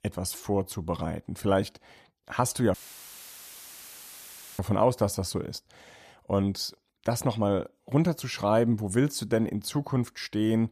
etwas vorzubereiten. Vielleicht hast du ja davon aus, dass das so ist. Und das noch mal runterzuschreiben, Wo willst du denn in Zukunft stehen?